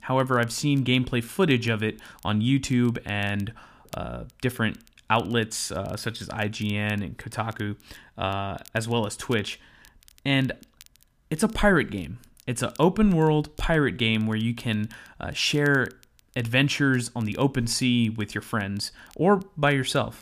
However, I've seen gameplay footage of it on YouTube and uh, different outlets uh, such as IGN and Kotaku, uh, as well as Twitch. And it's a pirate game. It's an open world pirate game where you can uh, share adventures on the open sea with your friends or by yourself.